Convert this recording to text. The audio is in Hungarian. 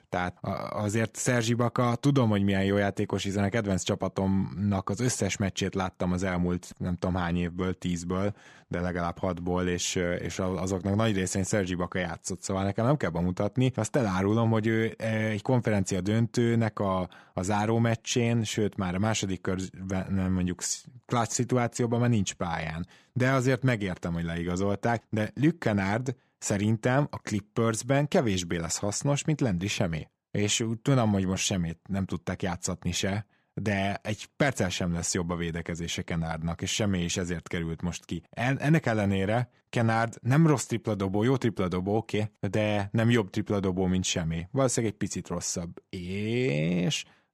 tehát azért Szerzsi Baka, tudom, hogy milyen jó játékos, hiszen a kedvenc csapatomnak az összes meccsét láttam az elmúlt nem tudom hány évből, tízből, de legalább hatból, és, és azoknak nagy részén Szerzsi Baka játszott, szóval nekem nem kell bemutatni. Azt elárulom, hogy ő egy konferencia döntőnek a, a záró meccsén, sőt már a második körben nem mondjuk klassz szituációban, mert nincs pályán. De azért megértem, hogy leigazolták, de Lükkenár szerintem a Clippers-ben kevésbé lesz hasznos, mint Lendy semé. És úgy tudom, hogy most semmit nem tudták játszatni se, de egy perccel sem lesz jobb a védekezése Kenárdnak, és semmi is ezért került most ki. Ennek ellenére Kenárd nem rossz tripla dobó, jó tripla dobó, okay, de nem jobb tripla dobó, mint semé. Valószínűleg egy picit rosszabb. És